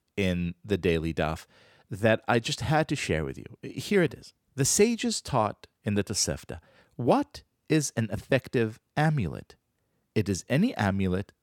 in the Daily Duff that I just had to share with you. Here it is The sages taught in the Tasefta what is an effective amulet? It is any amulet